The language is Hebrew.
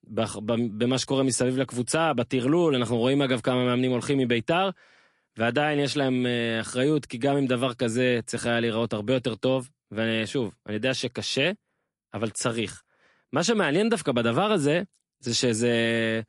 במה שקורה מסביב לקבוצה, בטרלול, אנחנו רואים אגב כמה מאמנים הולכים מביתר, ועדיין יש להם אחריות, כי גם אם דבר כזה צריך היה להיראות הרבה יותר טוב, ושוב, אני יודע שקשה, אבל צריך. מה שמעניין דווקא בדבר הזה, זה שזה...